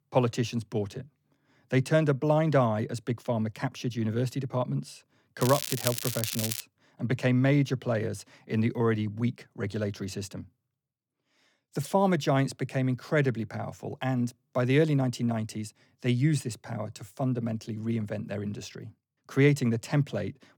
politicians bought it. They turned a blind eye as big pharma captured university departments, corrupted health professionals, and became major players in the already weak regulatory system. The pharma giants became incredibly powerful, and by the early 1990s, they used this power to fundamentally reinvent their industry, creating the template